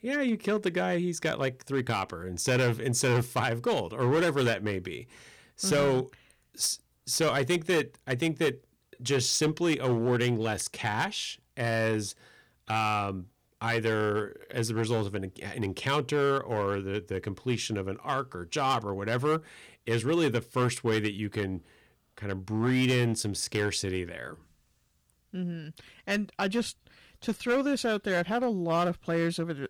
yeah, you killed the guy, he's got like three copper instead of instead of five gold or whatever that may be, uh-huh. so. So I think that I think that just simply awarding less cash as um, either as a result of an, an encounter or the, the completion of an arc or job or whatever is really the first way that you can kind of breed in some scarcity there. Mm-hmm. And I just to throw this out there, I've had a lot of players over